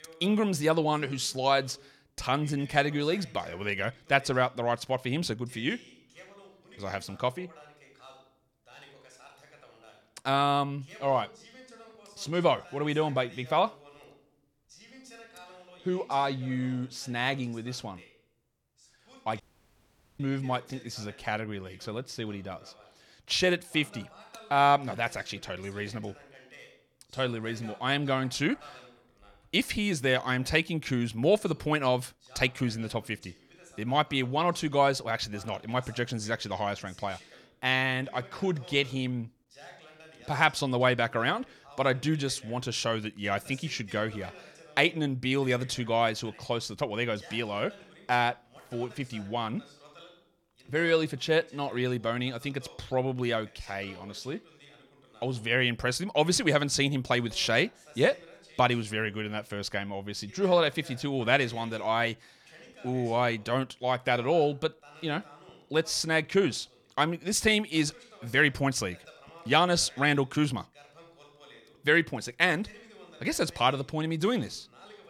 Ingram's the other one who slides tons in category leagues, but well, there you go. That's about the right spot for him, so good for you. As I have some coffee. Um, alright. o what are we doing, big fella? Who are you snagging with this one? I Smoove might think this is a category league. So let's see what he does. Ched at 50. Um, no, that's actually totally reasonable. Totally reasonable. I am going to. If he is there, I am taking Kuz more for the point of take Kuz in the top 50. There might be one or two guys. Well, actually, there's not. In my projections, he's actually the highest ranked player. And I could get him. Perhaps on the way back around, but I do just want to show that yeah, I think he should go here. Aiton and Beal, the other two guys who are close to the top. Well, there goes Bealo at four, 51. Very early for Chet, not really bony. I think it's probably okay, honestly. I was very impressed with him. Obviously, we haven't seen him play with Shea yet, but he was very good in that first game. Obviously, Drew Holiday 52. Oh, that is one that I, oh, I don't like that at all. But you know, let's snag Kuz. I mean, this team is very points league. Giannis, Randall, Kuzma. Very points. And I guess that's part of the point of me doing this.